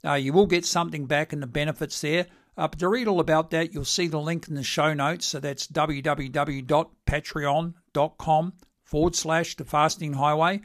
Uh, you will get something back in the benefits there. Uh, but to read all about that, you'll see the link in the show notes. So that's www.patreon.com forward slash the